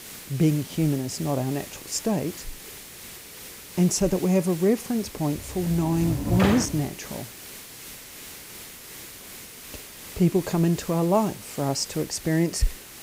being human is not our natural state. and so that we have a reference point for knowing what is natural. People come into our life for us to experience